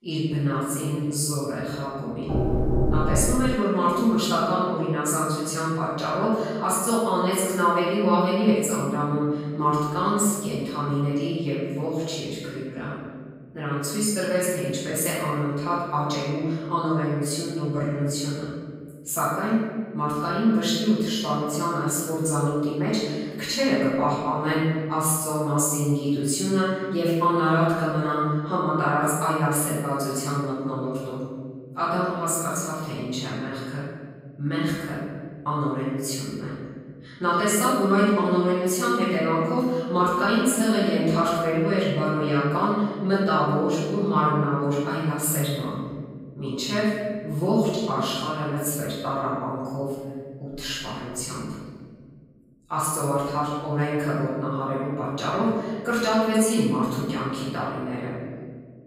իր բնածին զորեղ հակումին նա տեսնում էր որ մարթու մշտական օրինազանցությամբ աստծո անձքն ավելի ու ավելի է ցանրանում մարտ կանց կենթանիների եւ ոչ երկրի վրա նրան ցույց տրվեց թե ինչպես է անընդհատ açելու անօրենությունն ու բռնությունը սակայն մարդկային վշտի ու ճշվառության այս հորձանուտի մեջ քչերը կպահպանեն աստծո մասին գիտությունը եւ անարադ կմնան համատարած այլասերվացության մտնոնորտում 아դամը հասկացավ թե ինչ է մեղքը մեղքը անօրենությունն է Նա տեսավ, որ այդ անօրենության հետևանքով մարդկային ցեղը ենթարկվելու էր բարոյական, մտավոր ու մարմնավոր այլասերման, ինչև ողջ աշխարը լցվեր տարապանքով ու